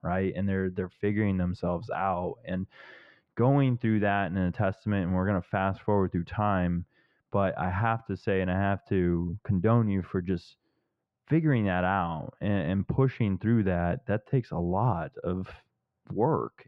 right? And they're they're figuring themselves out and going through that in a testament. And we're gonna fast forward through time but i have to say and i have to condone you for just figuring that out and, and pushing through that that takes a lot of work